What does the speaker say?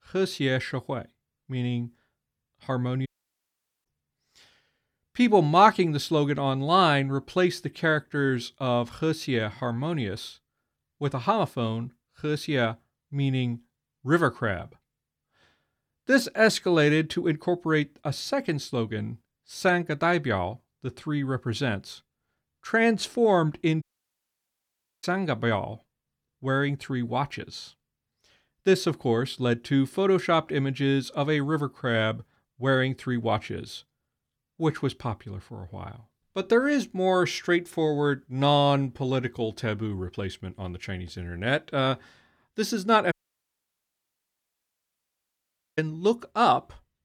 hui, meaning harmonious People mocking the slogan online replaced the characters of Khsia Harmonious with a homophone, Khsia meaning river crab. This escalated to incorporate a second slogan, biao the three represents, transformed into biao wearing three watches. This, of course, led to Photoshopped images of a river crab wearing three watches. Which was popular for a while. But there is more straightforward, non political taboo replacement on the Chinese internet. Uh, this is not episode and look up